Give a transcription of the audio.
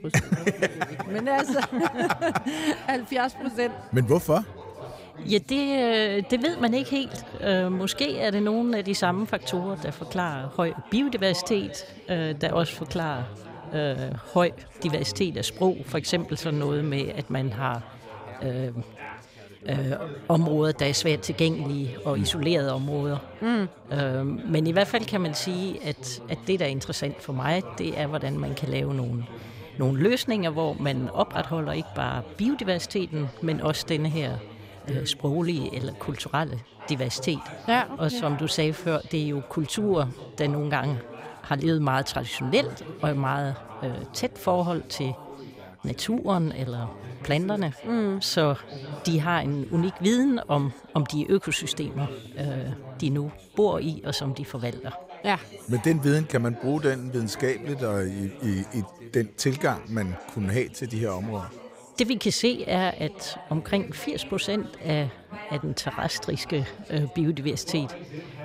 men altså 70 procent. Men hvorfor? Ja, det, det ved man ikke helt. Uh, måske er det nogle af de samme faktorer, der forklarer høj biodiversitet, uh, der også forklarer uh, høj diversitet af sprog. For eksempel sådan noget med, at man har... Uh, uh, områder, der er svært tilgængelige og mm. isolerede områder. Mm. Øhm, men i hvert fald kan man sige, at, at det, der er interessant for mig, det er, hvordan man kan lave nogle, nogle løsninger, hvor man opretholder ikke bare biodiversiteten, men også denne her øh, sproglige eller kulturelle diversitet. Ja, okay. Og som du sagde før, det er jo kultur, der nogle gange har levet meget traditionelt og i meget øh, tæt forhold til naturen eller planterne. Mm. Så de har en unik viden om, om de økosystemer, øh, de nu bor i og som de forvalter. Ja. Men den viden, kan man bruge den videnskabeligt og i, i, i den tilgang, man kunne have til de her områder? Det vi kan se er, at omkring 80% af, af den terrestriske øh, biodiversitet,